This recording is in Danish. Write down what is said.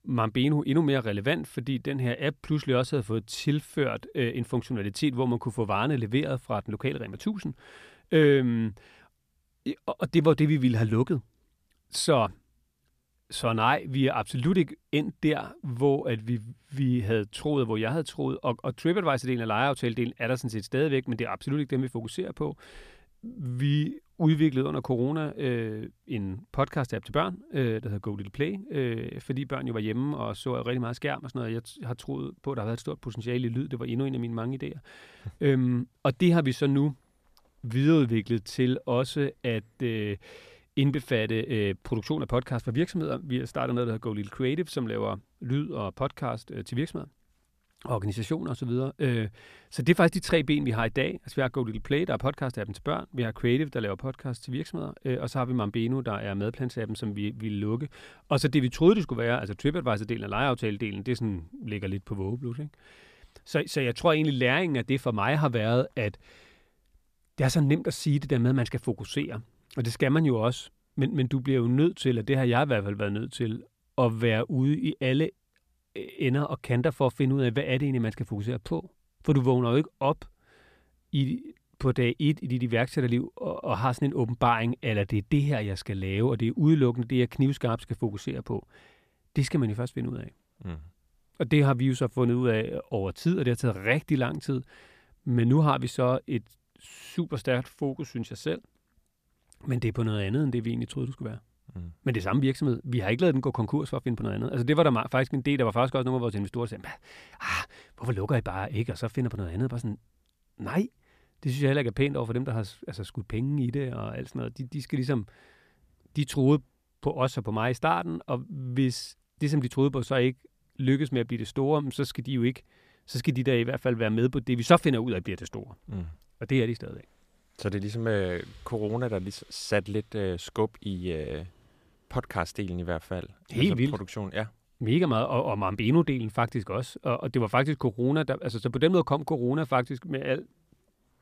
Mambeno endnu mere relevant, fordi den her app pludselig også havde fået tilført øh, en funktionalitet, hvor man kunne få varerne leveret fra den lokale Rema 1000. Øh, og det var det, vi ville have lukket. Så. Så nej, vi er absolut ikke end der, hvor at vi vi havde troet, hvor jeg havde troet. Og TripAdvisor-delen og til delen er der sådan set stadigvæk, men det er absolut ikke det, vi fokuserer på. Vi udviklede under corona øh, en podcast-app til børn, øh, der hedder Go Little Play, øh, fordi børn jo var hjemme og så rigtig meget skærm og sådan noget. Og jeg har troet på, at der har været et stort potentiale i lyd. Det var endnu en af mine mange idéer. øhm, og det har vi så nu videreudviklet til også, at... Øh, indbefatte øh, produktion af podcast for virksomheder. Vi har startet noget, der Go Little Creative, som laver lyd og podcast øh, til virksomheder, organisationer og så videre. Øh, så det er faktisk de tre ben, vi har i dag. Altså vi har Go Little Play, der er podcast af dem til børn. Vi har Creative, der laver podcast til virksomheder. Øh, og så har vi mambeno der er medplan som vi vil lukke. Og så det, vi troede, det skulle være, altså tripadvisor-delen og det delen sådan ligger lidt på vågeblodet. Så, så jeg tror egentlig, læringen af det for mig har været, at det er så nemt at sige det der med, at man skal fokusere og det skal man jo også, men, men du bliver jo nødt til, og det har jeg i hvert fald været nødt til, at være ude i alle ender og kanter for at finde ud af, hvad er det egentlig, man skal fokusere på. For du vågner jo ikke op i, på dag et i dit iværksætterliv og, og har sådan en åbenbaring, eller det er det her, jeg skal lave, og det er udelukkende det, er, jeg knivskarpt skal fokusere på. Det skal man jo først finde ud af. Mm. Og det har vi jo så fundet ud af over tid, og det har taget rigtig lang tid. Men nu har vi så et super stærkt fokus, synes jeg selv. Men det er på noget andet, end det vi egentlig troede, du skulle være. Mm. Men det er samme virksomhed. Vi har ikke lavet den gå konkurs for at finde på noget andet. Altså det var der faktisk en del, der var faktisk også nogle af vores investorer, der sagde, ah, hvorfor lukker I bare ikke, og så finder på noget andet. Bare sådan, nej, det synes jeg heller ikke er pænt over for dem, der har altså, skudt penge i det og alt sådan noget. De, de skal ligesom, de troede på os og på mig i starten, og hvis det, som de troede på, så ikke lykkes med at blive det store, så skal de jo ikke, så skal de der i hvert fald være med på det, vi så finder ud af at blive det store. Mm. Og det er de stadigvæk. Så det er ligesom øh, Corona der lige sat lidt øh, skub i øh, podcastdelen i hvert fald er Helt altså, vildt. vildt. Ja, mega meget og om ambienodelen faktisk også. Og, og det var faktisk Corona der altså, så på den måde kom Corona faktisk med al